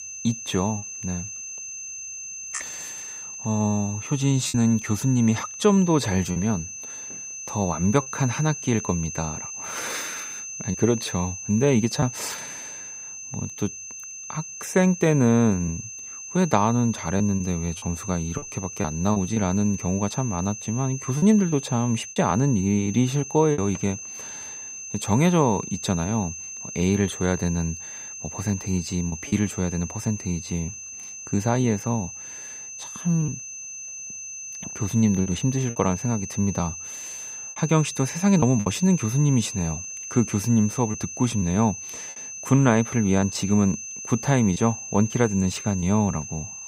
있죠 네. 어, 효진 씨는 교수님이 학점도 잘 주면 더 완벽한 한 학기일 겁니다. 라고 그렇죠. 근데 이게 참, 뭐또 학생 때는 왜 나는 잘했는데 왜 점수가 이렇게밖에 안 나오지라는 경우가 참 많았지만 교수님들도 참 쉽지 않은 일이실 거예요. 이게 정해져 있잖아요. A를 줘야 되는 뭐 퍼센테이지, 뭐 B를 줘야 되는 퍼센테이지 그 사이에서 참, 교수님들도 힘드실 거라는 생각이 듭니다. 하경씨도 세상에 너무 멋있는 교수님이시네요. 그 교수님 수업을 듣고 싶네요. 굿 라이프를 위한 지금은 굿 타임이죠. 원키라 듣는 시간이요. 라고.